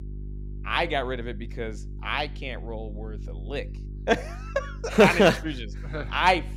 I got rid of it because I can't roll worth a lick. I